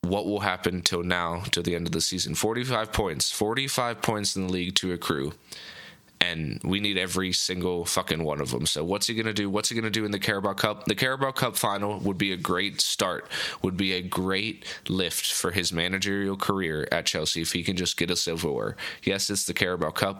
what will happen till now till the end of the season 45 points 45 points in the league to accrue and we need every single fucking one of them. So what's he gonna do? What's he gonna do in the Carabao Cup? The Carabao Cup final would be a great start. Would be a great lift for his managerial career at Chelsea if he can just get a silverware. Yes, it's the Carabao Cup,